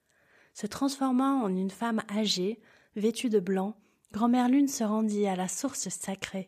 Se transformant en une femme âgée, vêtue de blanc, Grand-mère Lune se rendit à la source sacrée,